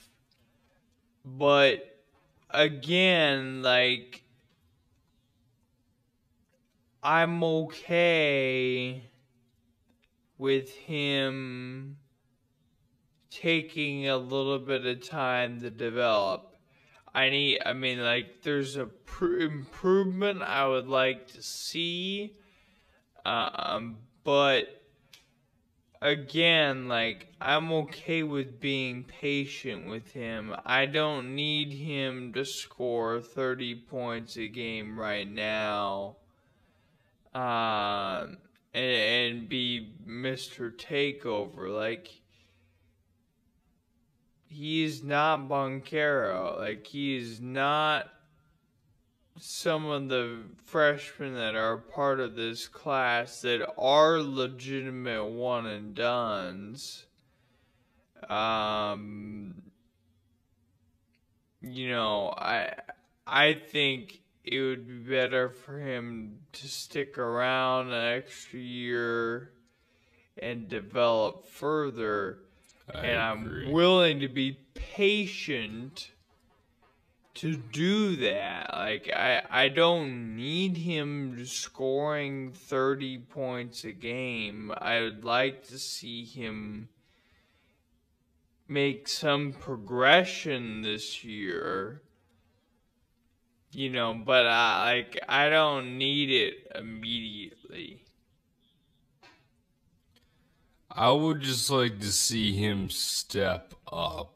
but again like i'm okay with him taking a little bit of time to develop i need i mean like there's a pr- improvement i would like to see um, but Again, like I'm okay with being patient with him. I don't need him to score thirty points a game right now um uh, and, and be Mr. Takeover. Like he is not Bonkero. Like he is not some of the freshmen that are part of this class that are legitimate one and duns. Um you know, I I think it would be better for him to stick around an extra year and develop further. I and agree. I'm willing to be patient to do that like I, I don't need him scoring 30 points a game i'd like to see him make some progression this year you know but i like i don't need it immediately i would just like to see him step